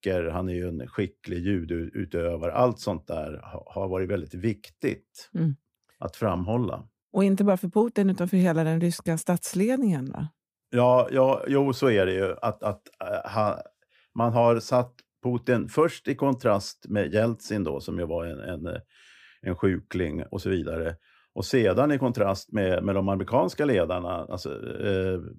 Han är ju en skicklig utöver Allt sånt där har varit väldigt viktigt mm. att framhålla. Och inte bara för Putin utan för hela den ryska statsledningen. Då? Ja, ja, jo, så är det ju. Att, att äh, ha, Man har satt Putin, först i kontrast med Jeltsin då som ju var en, en, en sjukling och så vidare. Och sedan i kontrast med, med de amerikanska ledarna. Alltså eh,